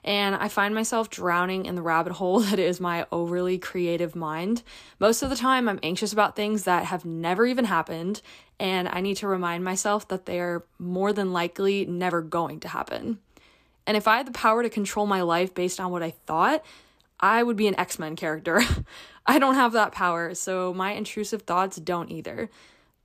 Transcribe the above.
And I find myself drowning in the rabbit hole that is my overly creative mind. Most of the time, I'm anxious about things that have never even happened. And I need to remind myself that they are more than likely never going to happen. And if I had the power to control my life based on what I thought, I would be an X Men character. I don't have that power, so my intrusive thoughts don't either.